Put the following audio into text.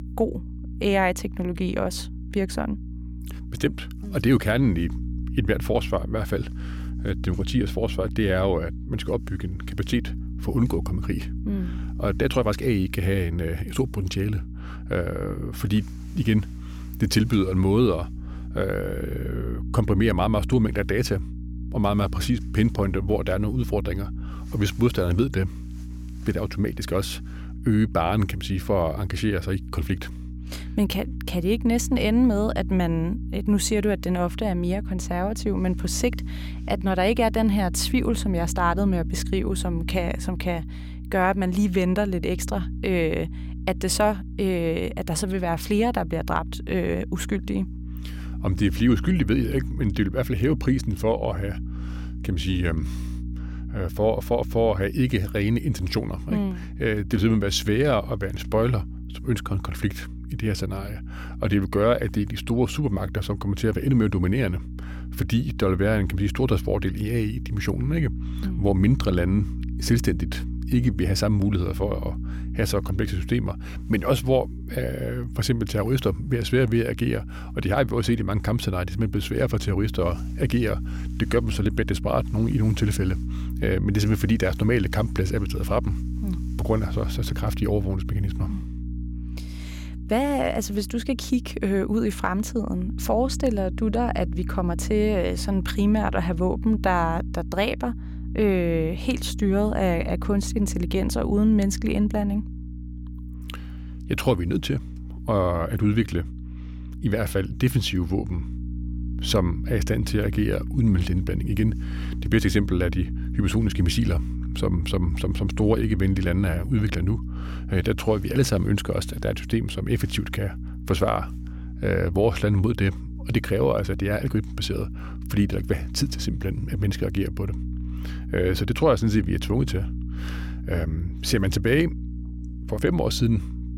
god AI-teknologi også virke sådan. Bestemt. Og det er jo kernen i et hvert forsvar, i hvert fald demokratiets forsvar, det er jo, at man skal opbygge en kapacitet for at undgå at komme i krig. Mm. Og der tror jeg faktisk, at AI kan have en, en stor potentiale, øh, fordi igen, det tilbyder en måde at komprimerer meget meget store mængder data og meget meget præcist pinpointer hvor der er nogle udfordringer og hvis modstanderne ved det, vil det automatisk også øge barnen kan man sige for at engagere sig i konflikt. Men kan, kan det ikke næsten ende med at man nu siger du at den ofte er mere konservativ, men på sigt, at når der ikke er den her tvivl, som jeg startede med at beskrive, som kan, som kan gøre at man lige venter lidt ekstra, øh, at det så, øh, at der så vil være flere der bliver dræbt øh, uskyldige? Om det er flere det ved jeg ikke, men det vil i hvert fald hæve prisen for at have, kan man sige, for, for, for at have ikke rene intentioner. Ikke? Mm. det vil simpelthen være sværere at være en spoiler, som ønsker en konflikt i det her scenarie. Og det vil gøre, at det er de store supermagter, som kommer til at være endnu mere dominerende. Fordi der vil være en kan man sige, stortagsfordel i AI-dimensionen, ikke? Mm. hvor mindre lande selvstændigt ikke vil have samme muligheder for at have så komplekse systemer. Men også hvor øh, for eksempel terrorister bliver svære ved at agere. Og det har vi også set i mange kampscenarier. Det er simpelthen svære for terrorister at agere. Det gør dem så lidt bedre nogle i nogle tilfælde. Øh, men det er simpelthen fordi deres normale kampplads er taget fra dem. Mm. På grund af så, så, så kraftige overvågningsmekanismer. Mm. Altså, hvis du skal kigge ud i fremtiden, forestiller du dig, at vi kommer til sådan primært at have våben, der, der dræber Helt styret af kunstig intelligens og uden menneskelig indblanding? Jeg tror, vi er nødt til at udvikle i hvert fald defensive våben, som er i stand til at agere uden menneskelig indblanding igen. Det bedste eksempel er de hypersoniske missiler, som, som, som, som store ikke-vendelige lande er udviklet nu. Der tror jeg, vi alle sammen ønsker også, at der er et system, som effektivt kan forsvare vores land mod det. Og det kræver altså, at det er algoritmebaseret, fordi der ikke er tid til simpelthen, at mennesker agerer på det. Så det tror jeg sådan set, vi er tvunget til. Øhm, ser man tilbage, for fem år siden